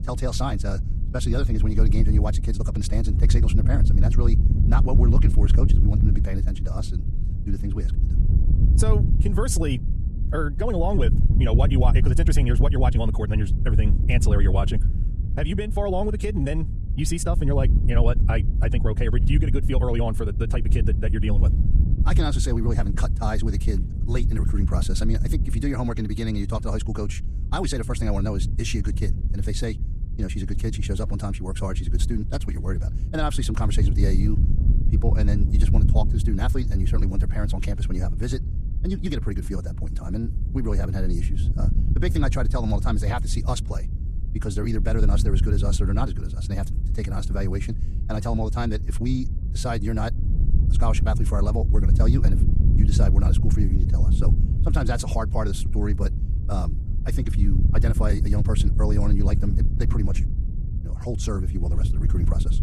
telltale signs. Uh, especially the other thing is when you go to games and you watch the kids look up in the stands and take signals from their parents. I mean, that's really... Not what we're looking for as coaches. We want them to be paying attention to us and do the things we ask them to do. So conversely, or going along with, you know, what you watch because it's interesting. There's what you're watching on the court, and then there's everything ancillary you're watching. Have you been far along with a kid, and then you see stuff, and you're like, you know what i, I think we're okay. Or do you get a good feel early on for the, the type of kid that, that you're dealing with? I can honestly say we really haven't cut ties with a kid late in the recruiting process. I mean, I think if you do your homework in the beginning and you talk to the high school coach, I always say the first thing I want to know is is she a good kid? And if they say, you know, she's a good kid, she shows up on time, she works hard, she's a good student, that's what you're worried about. And then obviously some conversations with the AAU people and then you just want to talk to the student athlete and you certainly want their parents on campus when you have a visit. And you you get a pretty good feel at that point in time and we really haven't had any issues. Uh, the big thing I try to tell them all the time is they have to see us play because they're either better than us. They're as good as us or they're not as good as us. And they have to, to take an honest evaluation. And I tell them all the time that if we decide you're not a scholarship athlete for our level, we're going to tell you. And if you decide we're not a school for you, you need to tell us. So sometimes that's a hard part of the story, but, um, I think if you identify a young person early on and you like them, it, they pretty much, you know, hold serve if you will the rest of the recruiting process.